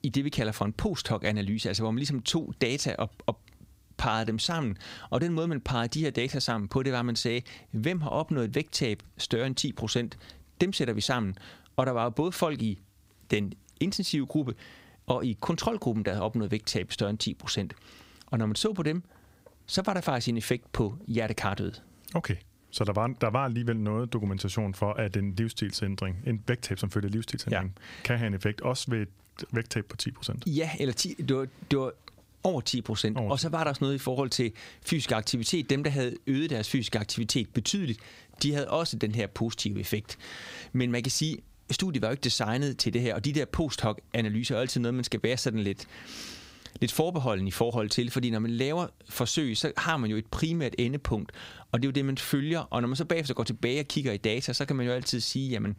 i det, vi kalder for en post-hoc-analyse, altså hvor man ligesom tog data og... og pegede dem sammen. Og den måde, man pegede de her data sammen på, det var, at man sagde, hvem har opnået et vægttab større end 10 procent, dem sætter vi sammen. Og der var jo både folk i den intensive gruppe og i kontrolgruppen, der havde opnået vægttab større end 10 Og når man så på dem, så var der faktisk en effekt på hjertekartet. Okay. Så der var, der var alligevel noget dokumentation for, at en livsstilsændring, en vægttab som følger livsstilsændring, ja. kan have en effekt også ved et vægttab på 10%? Ja, eller 10, over 10 procent. Og så var der også noget i forhold til fysisk aktivitet. Dem, der havde øget deres fysiske aktivitet betydeligt, de havde også den her positive effekt. Men man kan sige, at studiet var jo ikke designet til det her, og de der post hoc analyser er altid noget, man skal være sådan lidt, lidt forbeholden i forhold til. Fordi når man laver forsøg, så har man jo et primært endepunkt, og det er jo det, man følger. Og når man så bagefter går tilbage og kigger i data, så kan man jo altid sige, jamen,